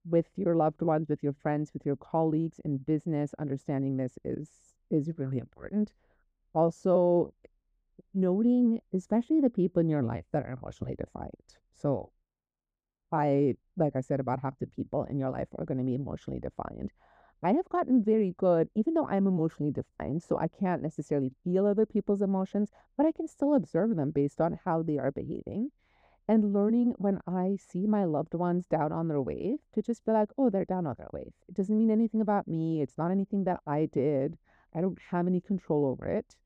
with your loved ones with your friends with your colleagues in business understanding this is is really important also noting especially the people in your life that are emotionally defined so by, like I said, about half the people in your life are going to be emotionally defined. I have gotten very good, even though I'm emotionally defined. So I can't necessarily feel other people's emotions, but I can still observe them based on how they are behaving. And learning when I see my loved ones down on their wave to just be like, oh, they're down on their wave. It doesn't mean anything about me. It's not anything that I did. I don't have any control over it.